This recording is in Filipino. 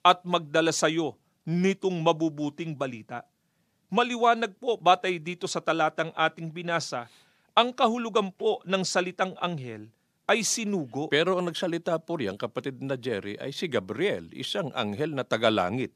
at magdala sa iyo nitong mabubuting balita. Maliwanag po, batay dito sa talatang ating binasa, ang kahulugan po ng salitang anghel ay sinugo. Pero ang nagsalita po riyang kapatid na Jerry ay si Gabriel, isang anghel na tagalangit,